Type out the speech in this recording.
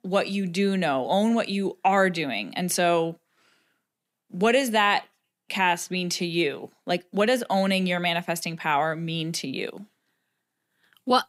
what you do know, own what you are doing. And so, what does that cast mean to you? Like, what does owning your manifesting power mean to you? Well,